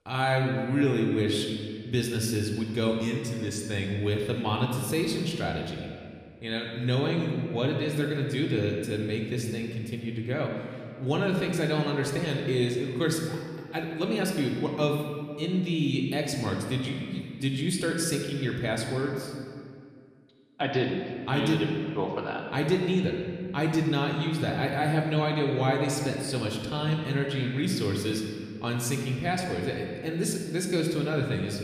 I really wish businesses would go into this thing with a monetization strategy. You know, knowing what it is they're going to do to to make this thing continue to go. One of the things I don't understand is, of course, I, let me ask you of in the X marks, did you did you start syncing your passwords? I didn't. I used did, a different tool for that. I didn't either. I did not use that. I, I have no idea why they spent so much time, energy, and resources on syncing passwords and this this goes to another thing is